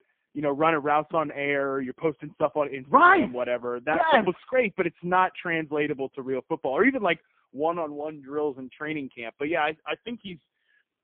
you know running routes on air you're posting stuff on instagram right. whatever that yes. stuff looks great but it's not translatable to real football or even like one-on-one drills in training camp but yeah i, I think he's